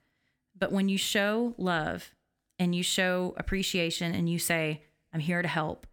but when you show love and you show appreciation and you say i'm here to help